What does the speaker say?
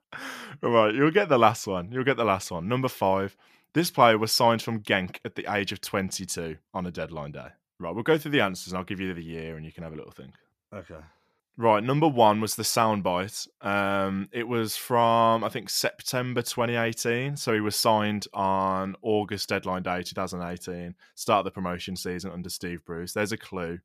All right, you'll get the last one. You'll get the last one. Number five. This player was signed from Genk at the age of 22 on a deadline day. Right, we'll go through the answers and I'll give you the year and you can have a little think. Okay. Right, number one was the soundbite. Um, it was from, I think, September 2018. So he was signed on August deadline day, 2018. Start of the promotion season under Steve Bruce. There's a clue.